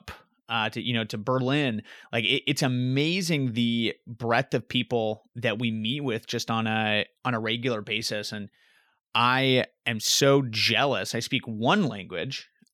uh, to you know to Berlin. Like it, it's amazing the breadth of people that we meet with just on a on a regular basis. And I am so jealous. I speak one language.